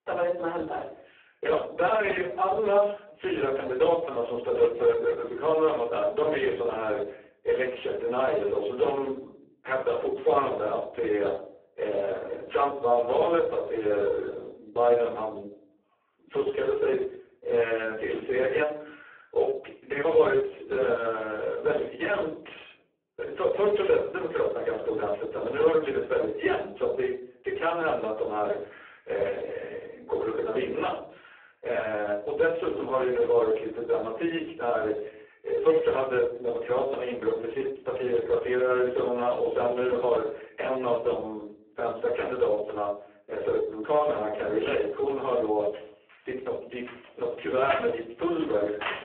vad det är som har hänt där? Ja, där är ju Alla fyra kandidaterna som ställde upp för Republikanerna där De är ju såna här election deniers. Alltså de hävdar fortfarande att det är Trump vann valet att det är Biden han fuskade sig till segern. Och det har varit väldigt jämnt Först så ledde Demokraterna ganska ordentligt, där, men nu har det blivit väldigt jämnt. så att det, det kan hända att de här eh, kommer att kunna vinna. Eh, och dessutom har det ju nu varit lite dramatik. När, eh, först så hade Demokraterna inbrott i sitt partikvarter i Arizona. Och sen nu har en av de främsta kandidaterna för Republikanerna, Carrie Lake hon har då fick något, vit, något kuvert med vitt pulver